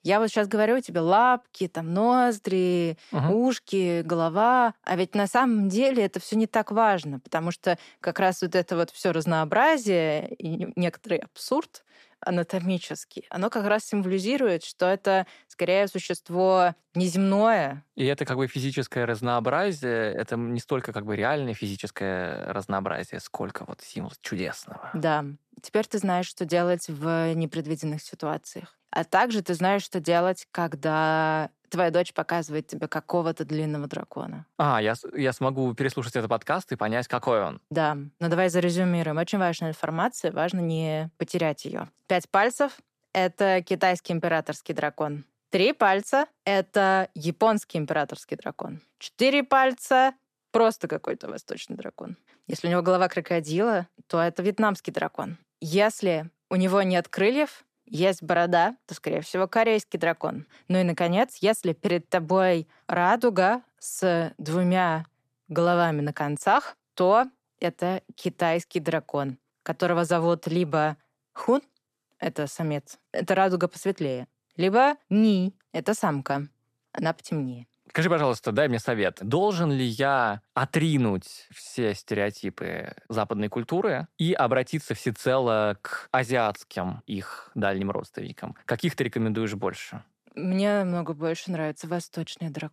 Я вот сейчас говорю тебе, лапки, там, ноздри, угу. ушки, голова. А ведь на самом деле это все не так важно, потому что как раз вот это вот все разнообразие и некоторый абсурд анатомический, оно как раз символизирует, что это скорее существо неземное. И это как бы физическое разнообразие, это не столько как бы реальное физическое разнообразие, сколько вот символ чудесного. Да теперь ты знаешь, что делать в непредвиденных ситуациях. А также ты знаешь, что делать, когда твоя дочь показывает тебе какого-то длинного дракона. А, я, я смогу переслушать этот подкаст и понять, какой он. Да. Но ну, давай зарезюмируем. Очень важная информация, важно не потерять ее. Пять пальцев — это китайский императорский дракон. Три пальца — это японский императорский дракон. Четыре пальца — просто какой-то восточный дракон. Если у него голова крокодила, то это вьетнамский дракон. Если у него нет крыльев, есть борода, то скорее всего корейский дракон. Ну и, наконец, если перед тобой радуга с двумя головами на концах, то это китайский дракон, которого зовут либо Хун, это самец, это радуга посветлее, либо Ни, это самка, она потемнее. Скажи, пожалуйста, дай мне совет. Должен ли я отринуть все стереотипы западной культуры и обратиться всецело к азиатским их дальним родственникам? Каких ты рекомендуешь больше? Мне много больше нравятся восточные